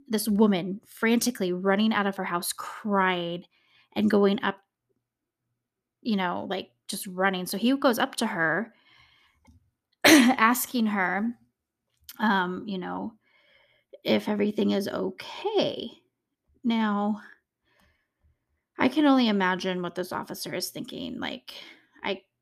this woman frantically running out of her house, crying and going up, you know, like just running. So he goes up to her, asking her, um, you know, if everything is okay. Now, I can only imagine what this officer is thinking. Like, I,